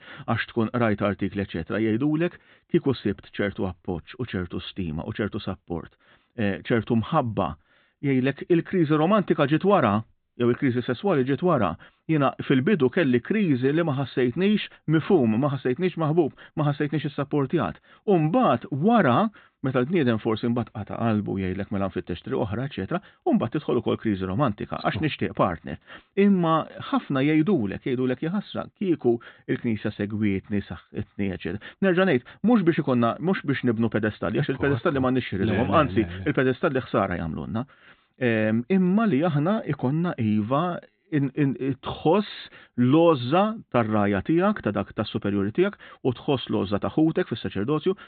għax tkun rajt artikli ċetra, jgħidulek: l ċertu appoċ u ċertu stima u ċertu support, ċertu e, mħabba Jejlek il-kriżi romantika ġitwara? jew il-krizi sessuali ġiet wara. Jina fil-bidu kelli krizi li ma ħassejtniex mifhum, ma ħassejtniex maħbub, ma ħassejtniex issapportjat. U mbagħad wara, meta l nieden forsi mbagħad qata qalbu jgħidlek fit-testri oħra, eċetera, u mbagħad tidħol ukoll kriżi romantika għax nixtieq partner. Imma ħafna jgħidulek jgħidulek jaħasra kieku l-Knisja segwietni saħħitni eċetera. Nerġa' ngħid, mhux biex ikunna mhux biex nibnu pedestali għax il-pedestali ma nixxirilhom, anzi, il li ħsara jagħmlunna. Um, imma li aħna ikonna Iva tħoss l-ozza tar-raja tiegħek ta' dak tas-superjuri u tħoss lozza ta' ħutek fis-saċerdozju